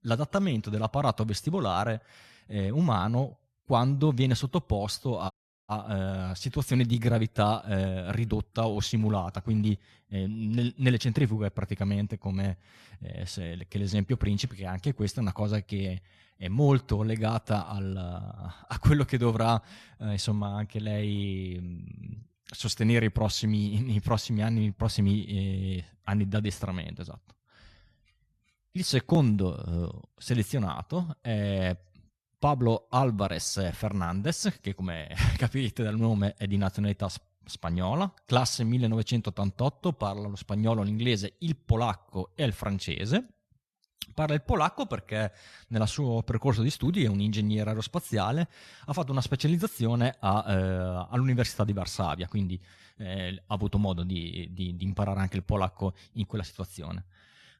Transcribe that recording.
eh, dell'apparato vestibolare. Umano quando viene sottoposto a eh, situazioni di gravità eh, ridotta o simulata, quindi eh, nel, nelle centrifughe è praticamente come eh, se, che l'esempio principe. Che anche questa è una cosa che è molto legata al, a quello che dovrà, eh, insomma, anche lei mh, sostenere i prossimi, i prossimi, anni, i prossimi eh, anni d'addestramento. Esatto. Il secondo eh, selezionato è. Pablo Alvarez Fernandez, che come capirete dal nome è di nazionalità spagnola, classe 1988, parla lo spagnolo, l'inglese, il polacco e il francese. Parla il polacco perché nel suo percorso di studi è un ingegnere aerospaziale, ha fatto una specializzazione a, eh, all'Università di Varsavia, quindi eh, ha avuto modo di, di, di imparare anche il polacco in quella situazione.